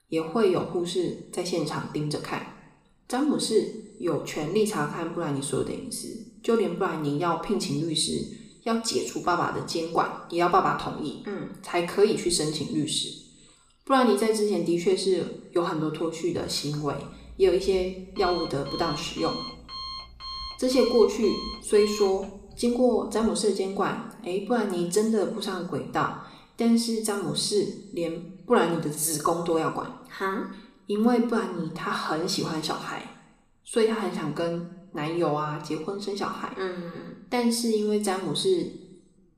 也会有护士在现场盯着看。詹姆斯有权利查看布兰妮所有的隐私，就连布兰妮要聘请律师、要解除爸爸的监管，也要爸爸同意，嗯，才可以去申请律师。布兰妮在之前的确是有很多脱序的行为，也有一些药物的不当使用，这些过去虽说。经过詹姆斯的监管，哎，布兰尼真的不上轨道。但是詹姆斯连布兰尼的子宫都要管，哈、嗯，因为布兰尼她很喜欢小孩，所以她很想跟男友啊结婚生小孩。嗯嗯。但是因为詹姆斯